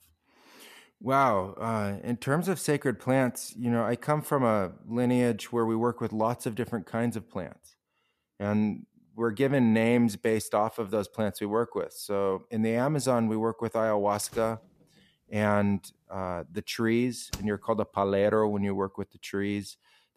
Wow. Uh, In terms of sacred plants, you know, I come from a lineage where we work with lots of different kinds of plants. And we're given names based off of those plants we work with. So in the Amazon, we work with ayahuasca and uh, the trees. And you're called a palero when you work with the trees.